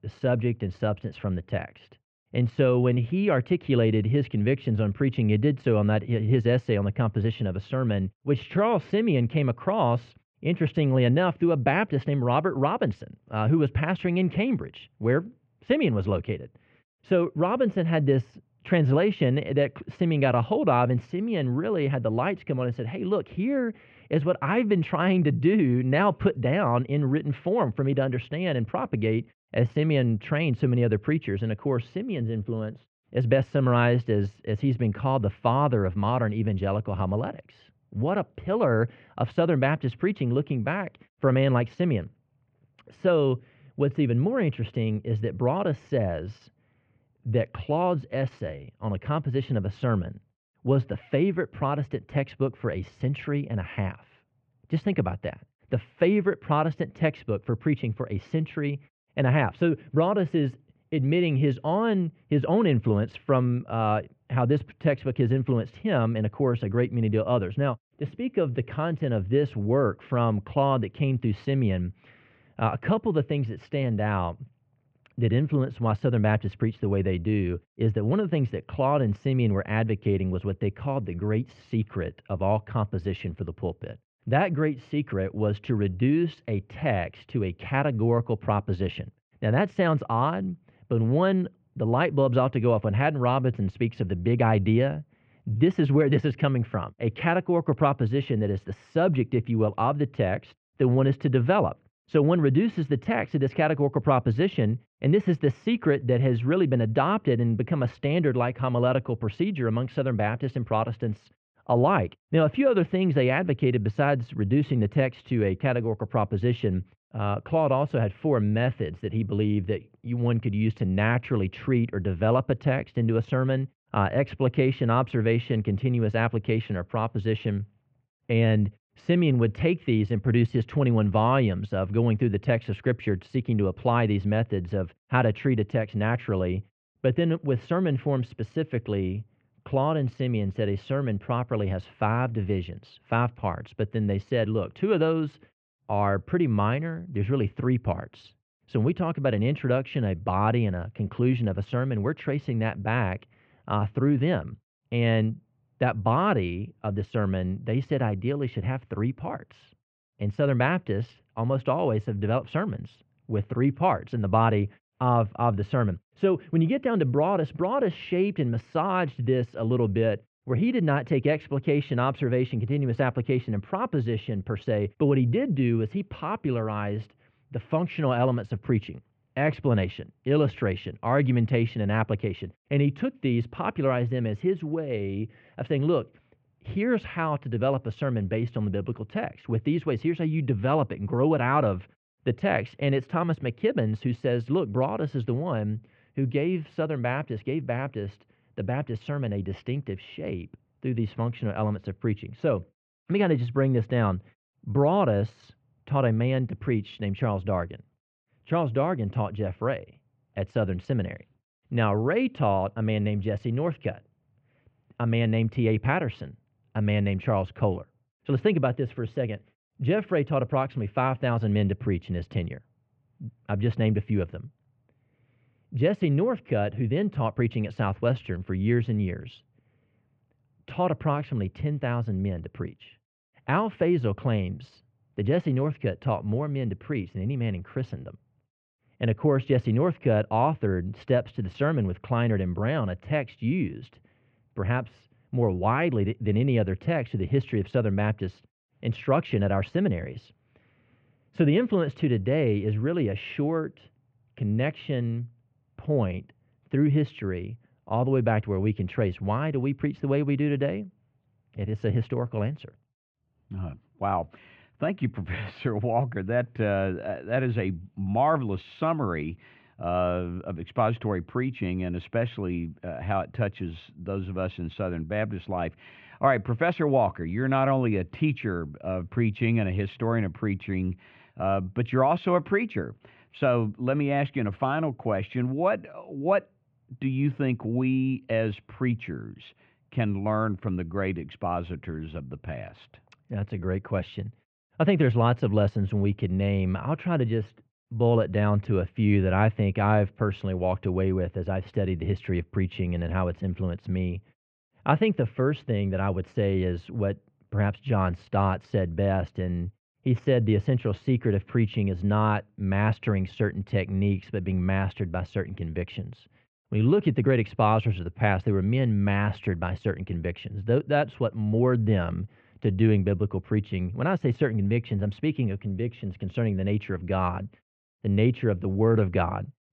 the subject and substance from the text. And so when he articulated his convictions on preaching, he did so on that, his essay on the composition of a sermon, which Charles Simeon came across, interestingly enough, through a Baptist named Robert Robinson, uh, who was pastoring in Cambridge, where Simeon was located. So Robinson had this. Translation that Simeon got a hold of, and Simeon really had the lights come on and said, Hey, look, here is what I've been trying to do now, put down in written form for me to understand and propagate as Simeon trained so many other preachers. And of course, Simeon's influence is best summarized as, as he's been called the father of modern evangelical homiletics. What a pillar of Southern Baptist preaching looking back for a man like Simeon. So, what's even more interesting is that Broadus says, that claude's essay on a composition of a sermon was the favorite protestant textbook for a century and a half just think about that the favorite protestant textbook for preaching for a century and a half so bradus is admitting his own, his own influence from uh, how this textbook has influenced him and of course a great many deal others now to speak of the content of this work from claude that came through simeon uh, a couple of the things that stand out that influenced why Southern Baptists preach the way they do is that one of the things that Claude and Simeon were advocating was what they called the great secret of all composition for the pulpit. That great secret was to reduce a text to a categorical proposition. Now, that sounds odd, but one, the light bulbs ought to go off. When Haddon Robinson speaks of the big idea, this is where this is coming from a categorical proposition that is the subject, if you will, of the text that one is to develop. So one reduces the text to this categorical proposition, and this is the secret that has really been adopted and become a standard, like homiletical procedure among Southern Baptists and Protestants alike. Now, a few other things they advocated besides reducing the text to a categorical proposition. Uh, Claude also had four methods that he believed that one could use to naturally treat or develop a text into a sermon: uh, explication, observation, continuous application, or proposition, and simeon would take these and produce his 21 volumes of going through the text of scripture seeking to apply these methods of how to treat a text naturally but then with sermon forms specifically claude and simeon said a sermon properly has five divisions five parts but then they said look two of those are pretty minor there's really three parts so when we talk about an introduction a body and a conclusion of a sermon we're tracing that back uh, through them and that body of the sermon, they said ideally should have three parts. And Southern Baptists almost always have developed sermons with three parts in the body of, of the sermon. So when you get down to Broadus, Broadus shaped and massaged this a little bit where he did not take explication, observation, continuous application, and proposition per se, but what he did do is he popularized the functional elements of preaching explanation illustration argumentation and application and he took these popularized them as his way of saying look here's how to develop a sermon based on the biblical text with these ways here's how you develop it and grow it out of the text and it's thomas mckibbens who says look broadus is the one who gave southern baptist gave baptist the baptist sermon a distinctive shape through these functional elements of preaching so let me kind of just bring this down broadus taught a man to preach named charles dargan Charles Dargan taught Jeff Ray at Southern Seminary. Now, Ray taught a man named Jesse Northcutt, a man named T.A. Patterson, a man named Charles Kohler. So let's think about this for a second. Jeff Ray taught approximately 5,000 men to preach in his tenure. I've just named a few of them. Jesse Northcutt, who then taught preaching at Southwestern for years and years, taught approximately 10,000 men to preach. Al Faisal claims that Jesse Northcutt taught more men to preach than any man in Christendom. And of course, Jesse Northcutt authored Steps to the Sermon with Kleinert and Brown, a text used perhaps more widely than any other text to the history of Southern Baptist instruction at our seminaries. So the influence to today is really a short connection point through history, all the way back to where we can trace why do we preach the way we do today? It is a historical answer. Uh-huh. Wow. Thank you, Professor Walker. That uh, that is a marvelous summary uh, of expository preaching, and especially uh, how it touches those of us in Southern Baptist life. All right, Professor Walker, you're not only a teacher of preaching and a historian of preaching, uh, but you're also a preacher. So let me ask you in a final question: What what do you think we as preachers can learn from the great expositors of the past? That's a great question. I think there's lots of lessons we could name. I'll try to just boil it down to a few that I think I've personally walked away with as I've studied the history of preaching and then how it's influenced me. I think the first thing that I would say is what perhaps John Stott said best, and he said the essential secret of preaching is not mastering certain techniques, but being mastered by certain convictions. When you look at the great exposers of the past, they were men mastered by certain convictions. That's what moored them. To doing biblical preaching. When I say certain convictions, I'm speaking of convictions concerning the nature of God, the nature of the Word of God,